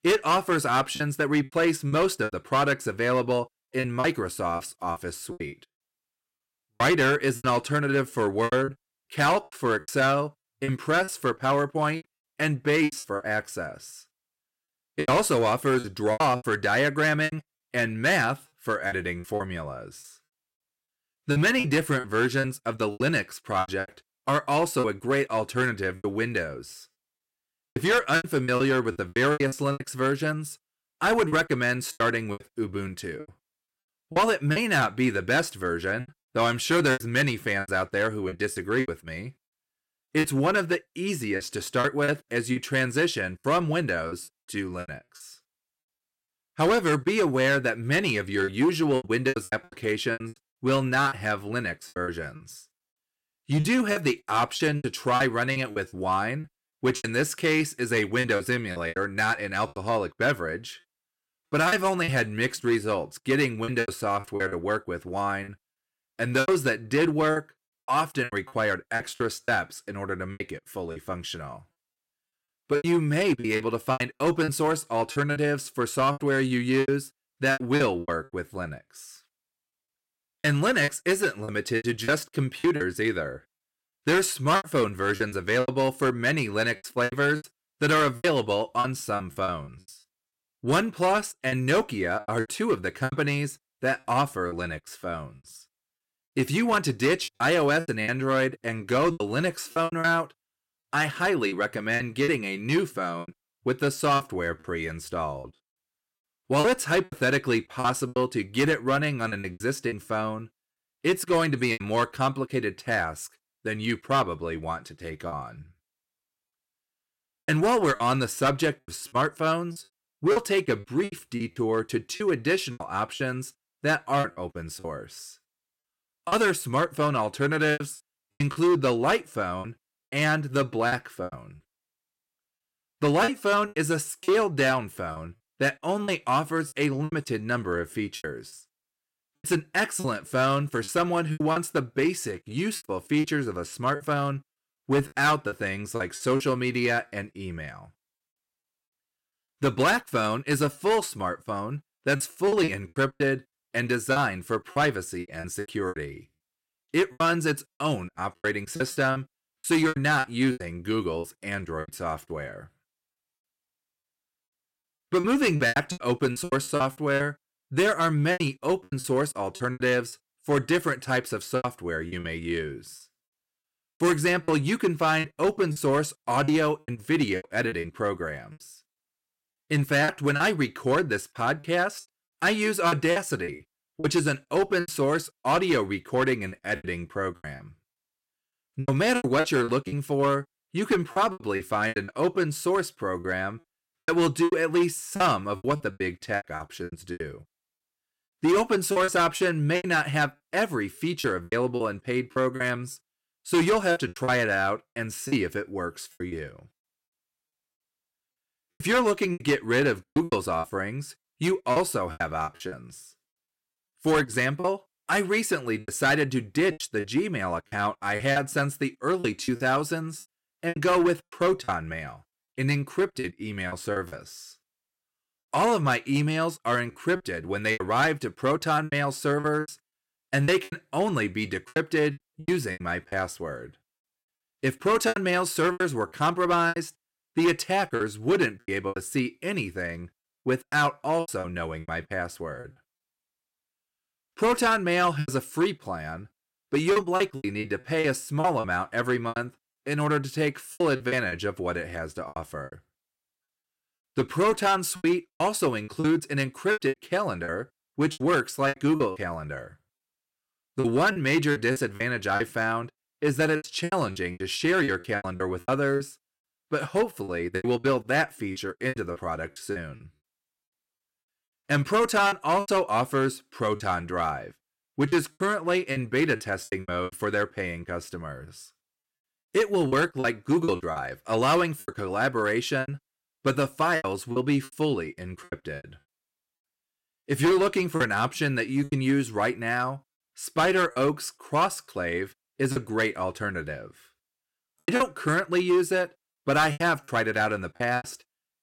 It offers options that replace most of the products available in Microsoft's Office Suite. Writer is an alternative for Word, Calc for Excel, Impress for PowerPoint, and Base for Access. It also offers Draw for diagramming, and Math for editing formulas. The many different versions of the Linux project. Are also a great alternative to Windows. If you're unfamiliar with the various Linux versions, I would recommend starting with Ubuntu. While it may not be the best version, though I'm sure there's many fans out there who would disagree with me, it's one of the easiest to start with as you transition from Windows to Linux. However, be aware that many of your usual Windows applications will not have Linux versions. You do have the option to try running it with wine, which in this case is a Windows emulator, not an alcoholic beverage. But I've only had mixed results getting Windows software to work with wine, and those that did work often required extra steps in order to make it fully functional. But you may be able to find open source alternatives for software you use that will work with Linux. And Linux isn't limited to just computers either. There are smartphone versions available for many Linux flavors that are available on some phones. OnePlus and Nokia are two of the companies that offer Linux phones. If you want to ditch iOS and Android and go the Linux phone route, I highly recommend getting a new phone with the software pre installed. While it's hypothetically possible to get it running on an existing phone, it's going to be a more complicated task than you probably want to take on. And while we're on the subject of smartphones, we'll take a brief detour to two additional options that aren't open source. Other smartphone alternatives include the Light Phone and the Black Phone. The Light Phone is a scaled-down phone that only offers a limited number of features. It's an excellent phone for someone who wants the basic, useful features of a smartphone without the things like social media and email. The Blackphone is a full smartphone that's fully encrypted and designed for privacy and security. It runs its own operating system, so you're not using Google's Android software. But moving back to open source software, there are many open source alternatives for different types of software you may use. For example, you can find open source audio and video editing programs. In fact, when I record this podcast, I use Audacity, which is an open source audio recording and editing program. No matter what you're looking for, you can probably find an open source program. That will do at least some of what the big tech options do. The open source option may not have every feature available in paid programs, so you'll have to try it out and see if it works for you. If you're looking to get rid of Google's offerings, you also have options. For example, I recently decided to ditch the Gmail account I had since the early 2000s and go with ProtonMail. An encrypted email service. All of my emails are encrypted when they arrive to ProtonMail servers, and they can only be decrypted using my password. If ProtonMail servers were compromised, the attackers wouldn't be able to see anything without also knowing my password. ProtonMail has a free plan, but you'll likely need to pay a small amount every month in order to take full advantage of what it has to offer the proton suite also includes an encrypted calendar which works like google calendar the one major disadvantage i found is that it's challenging to share your calendar with others but hopefully they will build that feature into the product soon and proton also offers proton drive which is currently in beta testing mode for their paying customers it will work like Google Drive, allowing for collaboration, but the files will be fully encrypted. If you're looking for an option that you can use right now, SpiderOak's Crossclave is a great alternative. I don't currently use it, but I have tried it out in the past,